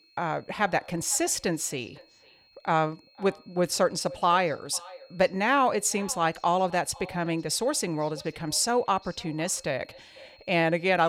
have that consistency uh, with with certain suppliers. But now it seems like all of that's becoming the sourcing world has become so opportunistic. And again,